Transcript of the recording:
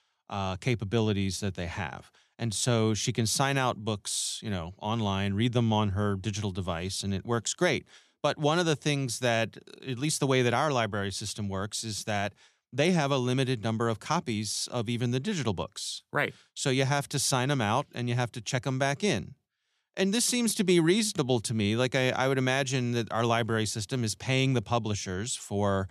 capabilities that they have. And so she can sign out books you know online, read them on her digital device, and it works great. But one of the things that at least the way that our library system works is that they have a limited number of copies of even the digital books, right. So you have to sign them out and you have to check them back in. And this seems to be reasonable to me. Like I, I would imagine that our library system is paying the publishers for